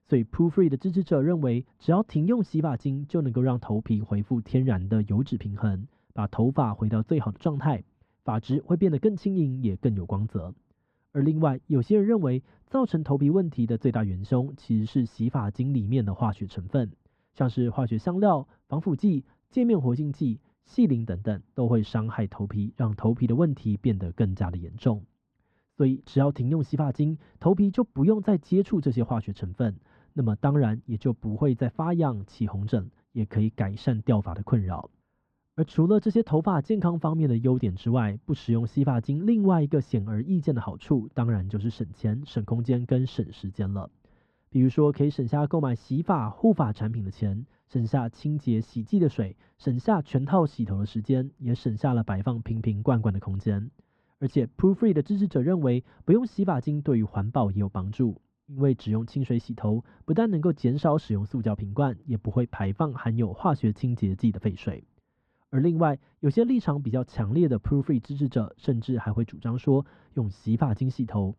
所以 Pro-Free 的支持者认为，只要停用洗发精，就能够让头皮恢复天然的油脂平衡，把头发回到最好的状态，发质会变得更轻盈，也更有光泽。而另外，有些人认为造成头皮问题的最大元凶其实是洗发精里面的化学成分，像是化学香料、防腐剂、界面活性剂、细灵等等，都会伤害头皮，让头皮的问题变得更加的严重。所以，只要停用洗发精，头皮就不用再接触这些化学成分，那么当然也就不会再发痒、起红疹，也可以改善掉发的困扰。而除了这些头发健康方面的优点之外，不使用洗发精，另外一个显而易见的好处，当然就是省钱、省空间跟省时间了。比如说，可以省下购买洗发护发产品的钱，省下清洁洗剂的水，省下全套洗头的时间，也省下了摆放瓶瓶罐罐的空间。而且，Proof Free 的支持者认为，不用洗发精对于环保也有帮助，因为只用清水洗头，不但能够减少使用塑胶瓶罐，也不会排放含有化学清洁剂的废水。而另外，有些立场比较强烈的 p r o o f free” 支持者，甚至还会主张说，用洗发精洗头